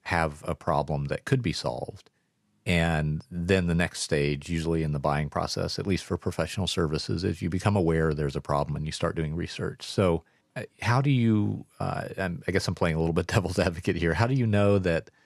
have a problem that could be solved. And then the next stage, usually in the buying process, at least for professional services, is you become aware there's a problem and you start doing research. So how do you, uh, I'm, I guess I'm playing a little bit devil's advocate here. How do you know that,